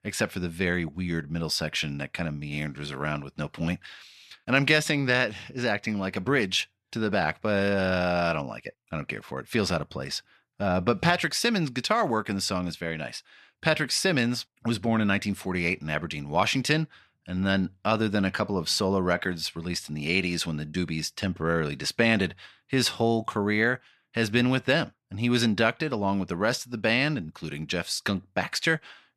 except for the very weird middle section that kind of meanders around with no point. And I'm guessing that is acting like a bridge to the back, but I don't like it. I don't care for it. Feels out of place. Uh, but patrick simmons guitar work in the song is very nice patrick simmons was born in 1948 in aberdeen washington and then other than a couple of solo records released in the 80s when the doobies temporarily disbanded his whole career has been with them and he was inducted along with the rest of the band including jeff skunk baxter